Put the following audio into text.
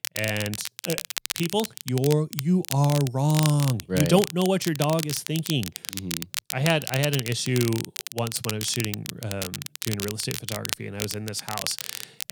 And uh, people, you're you are wrong. Right. You don't know what your dog is thinking. Mm-hmm. I had I had an issue. Once when I was shooting, um, doing real estate photography, and I was in this house,